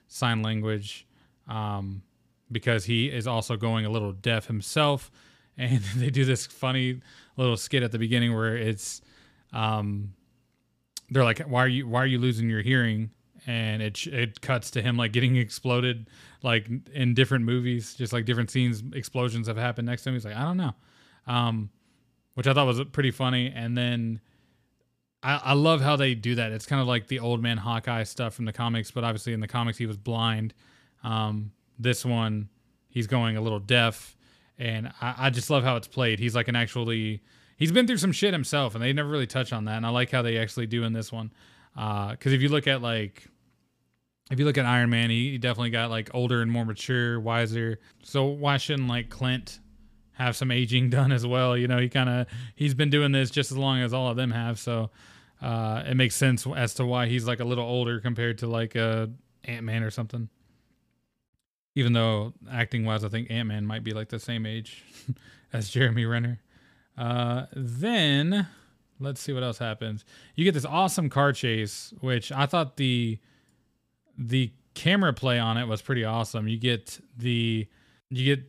sign language um because he is also going a little deaf himself and they do this funny little skit at the beginning where it's um they're like why are you why are you losing your hearing and it it cuts to him like getting exploded like in different movies just like different scenes explosions have happened next to him he's like i don't know um which i thought was pretty funny and then i i love how they do that it's kind of like the old man hawkeye stuff from the comics but obviously in the comics he was blind um, This one, he's going a little deaf, and I, I just love how it's played. He's like an actually, he's been through some shit himself, and they never really touch on that. And I like how they actually do in this one, because uh, if you look at like, if you look at Iron Man, he definitely got like older and more mature, wiser. So why shouldn't like Clint have some aging done as well? You know, he kind of he's been doing this just as long as all of them have. So uh, it makes sense as to why he's like a little older compared to like a uh, Ant Man or something. Even though acting-wise, I think Ant-Man might be like the same age as Jeremy Renner. Uh, then, let's see what else happens. You get this awesome car chase, which I thought the the camera play on it was pretty awesome. You get the you get